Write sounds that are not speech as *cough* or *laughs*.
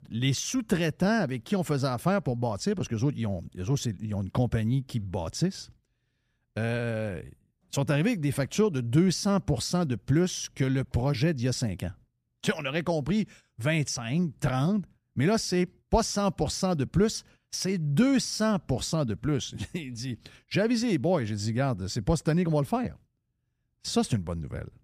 les sous-traitants avec qui on faisait affaire pour bâtir, parce qu'eux autres, ils ont, les autres c'est, ils ont une compagnie qui bâtisse, euh, sont arrivés avec des factures de 200 de plus que le projet d'il y a cinq ans. Tu sais, on aurait compris 25, 30, mais là, c'est pas 100 de plus, c'est 200 de plus. *laughs* j'ai, dit. j'ai avisé, boy, j'ai dit, Garde, c'est pas cette année qu'on va le faire. Ça, c'est une bonne nouvelle.